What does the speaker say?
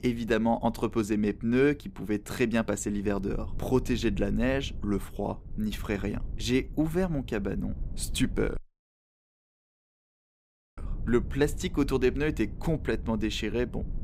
évidemment entreposé mes pneus qui pouvaient très bien passer l'hiver dehors. Protégé de la neige, le froid n'y ferait rien. J'ai ouvert mon cabanon. Stupeur. Le plastique autour des pneus était complètement déchiré. Bon.